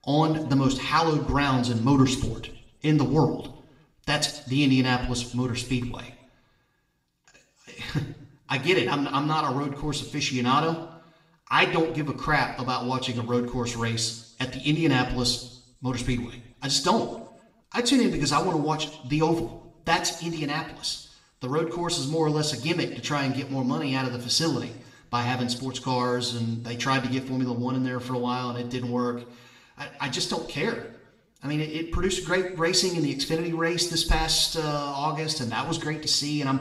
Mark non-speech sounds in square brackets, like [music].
on the most hallowed grounds in motorsport in the world? That's the Indianapolis Motor Speedway. [laughs] I get it. I'm, I'm not a road course aficionado. I don't give a crap about watching a road course race at the Indianapolis Motor Speedway, I just don't. I tune in because I want to watch the oval. That's Indianapolis. The road course is more or less a gimmick to try and get more money out of the facility by having sports cars. And they tried to get Formula One in there for a while and it didn't work. I, I just don't care. I mean, it, it produced great racing in the Xfinity race this past uh, August, and that was great to see. And I'm